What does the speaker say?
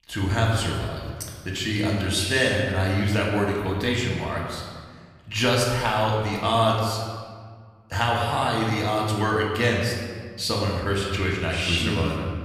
to have survived? Did she understand, she, and I use that word in quotation marks, just how the odds, how high the odds were against someone in her situation actually she, surviving?